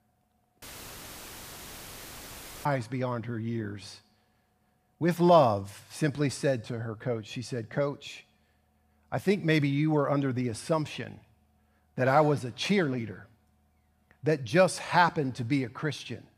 wise beyond her years, with love, simply said to her coach, She said, Coach, I think maybe you were under the assumption that I was a cheerleader that just happened to be a Christian.